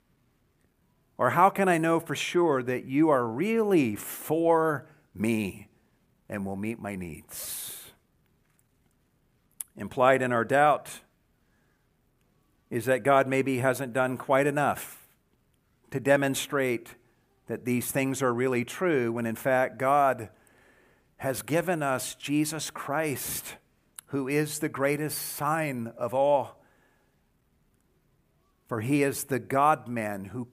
Or how can I know for sure that you are really for me and will meet my needs. Implied in our doubt is that God maybe hasn't done quite enough to demonstrate that these things are really true when in fact God has given us Jesus Christ, who is the greatest sign of all. For he is the God man who